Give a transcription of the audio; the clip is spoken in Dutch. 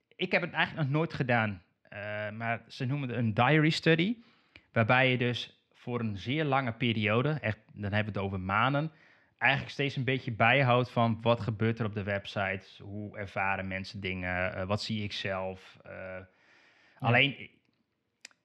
Ik heb het eigenlijk nog nooit gedaan. Uh, maar ze noemen het een diary study. Waarbij je dus voor een zeer lange periode, echt, dan hebben we het over maanden, eigenlijk steeds een beetje bijhoudt van wat gebeurt er op de website, hoe ervaren mensen dingen, wat zie ik zelf. Uh, ja. Alleen